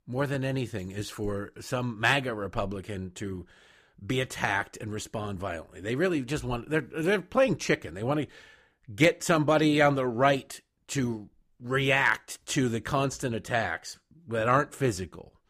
more than anything is for some maga republican to be attacked and respond violently. they really just want they're, they're playing chicken they want to get somebody on the right to react to the constant attacks that aren't physical